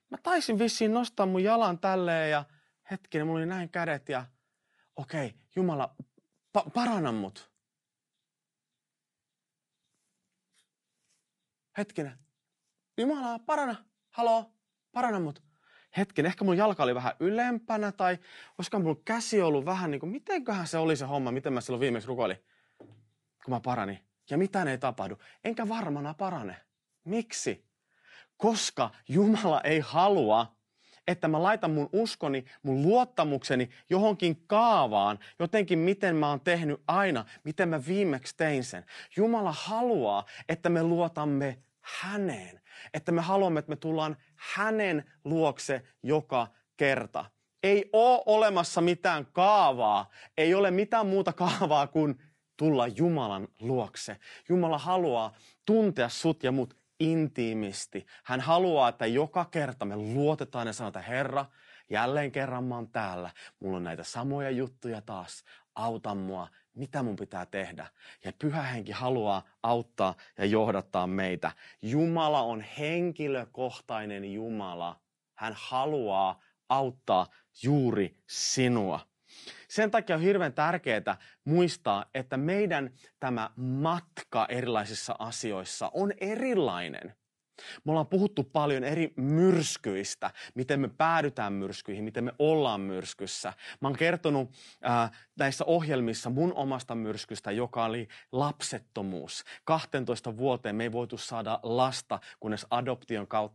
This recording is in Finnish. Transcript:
Mä taisin vissiin nostaa mun jalan tälleen ja hetkinen, mulla oli näin kädet ja... Okei, Jumala, pa- parana mut. Hetkinen, Jumala, parana, haloo, parana mut hetken, ehkä mun jalka oli vähän ylempänä tai koska mun käsi ollut vähän niin kuin, mitenköhän se oli se homma, miten mä silloin viimeksi rukoilin, kun mä parani. Ja mitä ei tapahdu. Enkä varmana parane. Miksi? Koska Jumala ei halua, että mä laitan mun uskoni, mun luottamukseni johonkin kaavaan, jotenkin miten mä oon tehnyt aina, miten mä viimeksi tein sen. Jumala haluaa, että me luotamme häneen. Että me haluamme, että me tullaan hänen luokse joka kerta. Ei ole olemassa mitään kaavaa. Ei ole mitään muuta kaavaa kuin tulla Jumalan luokse. Jumala haluaa tuntea sut ja mut intiimisti. Hän haluaa, että joka kerta me luotetaan ja sanotaan, Herra, jälleen kerran mä oon täällä. Mulla on näitä samoja juttuja taas auta mua, mitä mun pitää tehdä. Ja pyhä henki haluaa auttaa ja johdattaa meitä. Jumala on henkilökohtainen Jumala. Hän haluaa auttaa juuri sinua. Sen takia on hirveän tärkeää muistaa, että meidän tämä matka erilaisissa asioissa on erilainen. Mulla on puhuttu paljon eri myrskyistä, miten me päädytään myrskyihin, miten me ollaan myrskyssä. Mä oon kertonut ää, näissä ohjelmissa mun omasta myrskystä, joka oli lapsettomuus. 12 vuoteen me ei voitu saada lasta, kunnes adoption